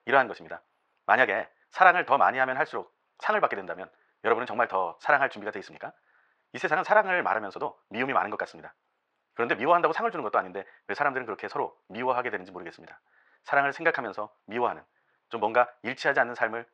이러한 것입니다. 만약에 사랑을 더 많이 하면 할수록 상을 받게 된다면 여러분은 정말 더 사랑할 준비가 되어 있습니까? 이 세상은 사랑을 말하면서도 미움이 많은 것 같습니다. 그런데 미워한다고 상을 주는 것도 아닌데, 왜 사람들은 그렇게 서로 미워하게 되는지 모르겠습니다. 사랑을 생각하면서 미워하는, 좀 뭔가 일치하지 않는 삶을